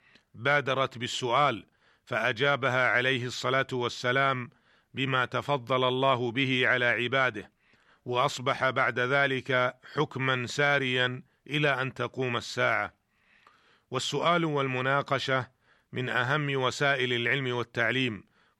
بادرت بالسؤال فاجابها عليه الصلاه والسلام بما تفضل الله به على عباده وأصبح بعد ذلك حكما ساريا إلى أن تقوم الساعة والسؤال والمناقشة من أهم وسائل العلم والتعليم